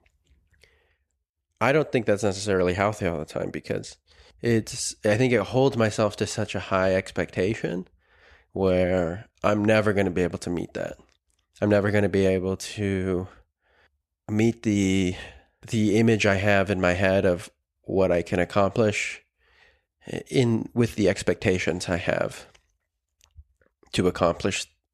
I don't think that's necessarily healthy all the time because it's I think it holds myself to such a high expectation where I'm never going to be able to meet that. I'm never going to be able to meet the the image I have in my head of what I can accomplish in with the expectations I have to accomplish